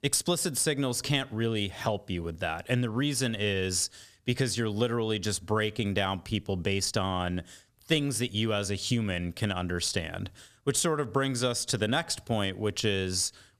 explicit signals can't really help you with that and the reason is because you're literally just breaking down people based on things that you as a human can understand which sort of brings us to the next point which is